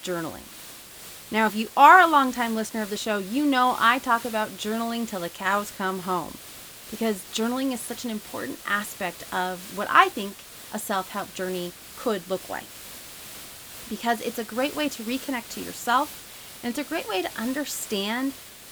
journaling. Now, if you are a longtime listener of the show, you know I talk about journaling till the cows come home. Because journaling is such an important aspect of what I think a self help journey could look like. Because it's a great way to reconnect to yourself and it's a great way to understand